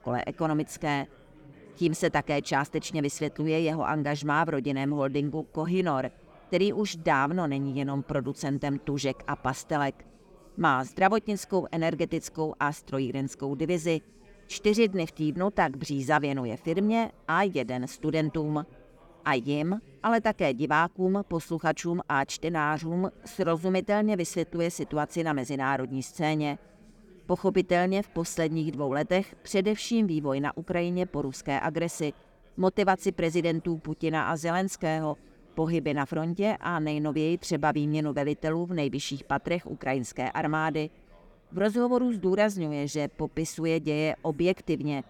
ekonomické. Tím se také částečně vysvětluje jeho angažmá v rodinném holdingu Kohinor – který už dávno není jenom producentem tužek a pastelek. Má zdravotnickou, energetickou a strojírenskou divizi. Čtyři dny v týdnu tak bříza věnuje firmě a jeden studentům. A jim, ale také divákům, posluchačům a čtenářům srozumitelně vysvětluje situaci na mezinárodní scéně. Pochopitelně v posledních dvou letech především vývoj na Ukrajině po ruské agresi, motivaci prezidentů Putina a Zelenského, pohyby na frontě a nejnověji třeba výměnu velitelů v nejvyšších patrech ukrajinské armády. V rozhovoru zdůrazňuje, že popisuje děje objektivně